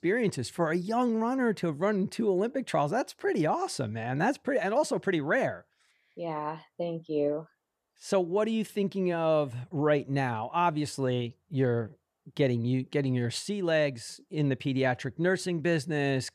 for a young runner to have run two Olympic trials. That's pretty awesome, man. That's pretty and also pretty rare yeah thank you so what are you thinking of right now obviously you're getting you getting your sea legs in the pediatric nursing business